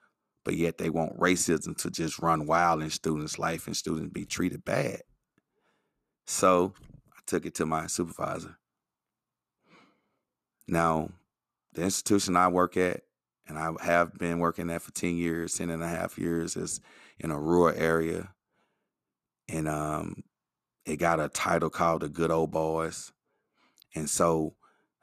But yet they want racism to just run wild in students' life and students be treated bad. So I took it to my supervisor. Now, the institution I work at, and I have been working there for 10 years, 10 and a half years, is in a rural area. And um it got a title called The Good Old Boys. And so